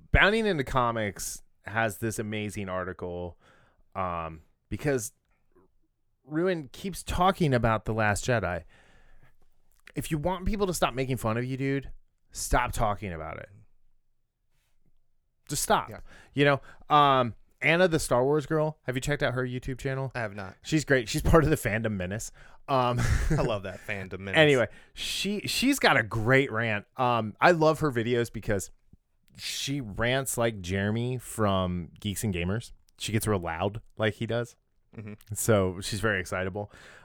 Bounding into Comics has this amazing article, um, because. Ruin keeps talking about the Last Jedi. If you want people to stop making fun of you, dude, stop talking about it. Just stop. Yeah. You know, um, Anna the Star Wars girl. Have you checked out her YouTube channel? I have not. She's great. She's part of the fandom menace. Um, I love that fandom menace. Anyway, she she's got a great rant. Um, I love her videos because she rants like Jeremy from Geeks and Gamers. She gets real loud like he does. Mm-hmm. So she's very excitable,